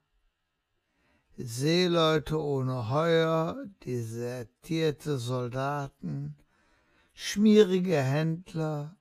Seeleute ohne Heuer, desertierte Soldaten, schmierige Händler,